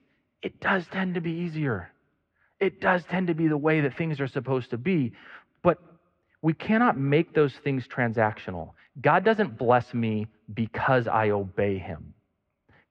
it does tend to be easier it does tend to be the way that things are supposed to be but we cannot make those things transactional god doesn't bless me because i obey him